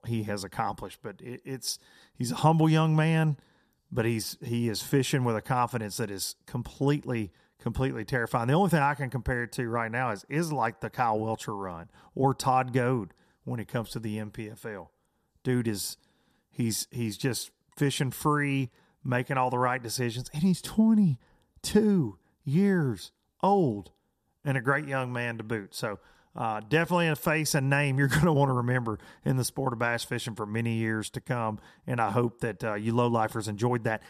he has accomplished. But it, it's he's a humble young man, but he's he is fishing with a confidence that is completely, completely terrifying. The only thing I can compare it to right now is is like the Kyle Welcher run or Todd Goad when it comes to the MPFL. Dude is he's he's just fishing free, making all the right decisions. And he's twenty two years old and a great young man to boot so uh, definitely a face and name you're going to want to remember in the sport of bass fishing for many years to come and i hope that uh, you low lifers enjoyed that